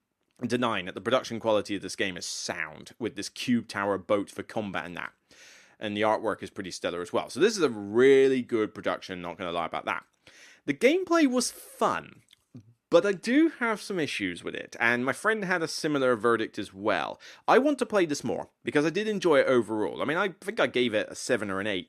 denying that the production quality of this game is sound with this cube tower boat for combat and that, and the artwork is pretty stellar as well. So this is a really good production. Not going to lie about that. The gameplay was fun, but I do have some issues with it, and my friend had a similar verdict as well. I want to play this more, because I did enjoy it overall. I mean, I think I gave it a 7 or an